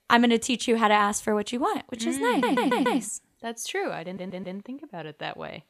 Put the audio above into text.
I'm gonna teach you how to ask for what you want, which mm, is nice. That's true. I didn't think about it that way.